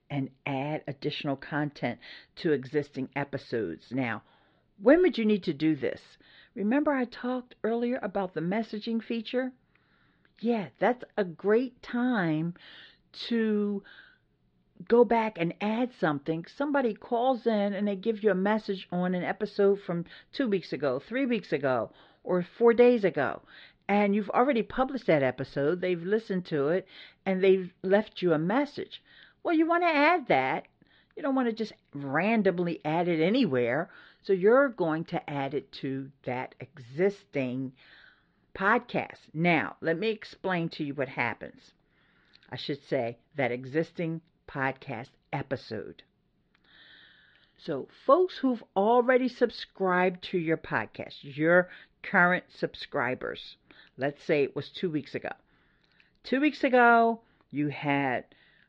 and add additional content to existing episodes. Now, when would you need to do this? Remember, I talked earlier about the messaging feature? Yeah, that's a great time to go back and add something. Somebody calls in and they give you a message on an episode from two weeks ago, three weeks ago, or four days ago. And you've already published that episode. They've listened to it and they've left you a message. Well, you want to add that. You don't want to just randomly add it anywhere. So you're going to add it to that existing podcast. Now, let me explain to you what happens. I should say that existing podcast episode. So, folks who've already subscribed to your podcast, your current subscribers, Let's say it was two weeks ago. Two weeks ago, you had